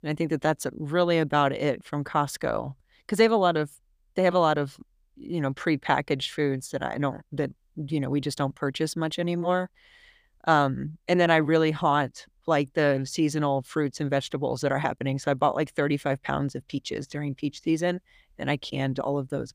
And I think that that's really about it from Costco because they have a lot of they have a lot of you know prepackaged foods that I don't that you know we just don't purchase much anymore. Um, and then I really haunt like the seasonal fruits and vegetables that are happening. So I bought like 35 pounds of peaches during peach season, and I canned all of those